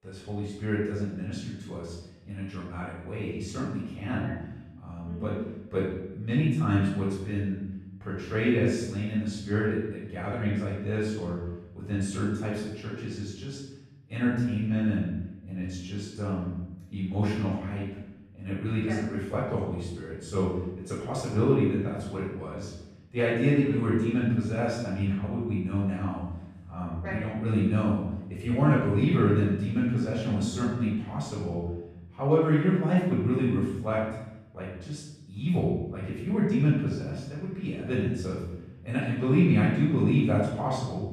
this Holy Spirit doesn't minister to us in a dramatic way he certainly can yeah. um, mm-hmm. but but many times what's been portrayed as slain in the spirit at, at gatherings like this or, Within certain types of churches, is just entertainment and and it's just um, emotional hype, and it really doesn't yep. reflect the Holy Spirit. So it's a possibility that that's what it was. The idea that you were demon possessed. I mean, how would we know now? Um, right. We don't really know. If you weren't a believer, then demon possession was certainly possible. However, your life would really reflect like just evil. Like if you were demon possessed, there would be evidence of. And, and believe me, I do believe that's possible.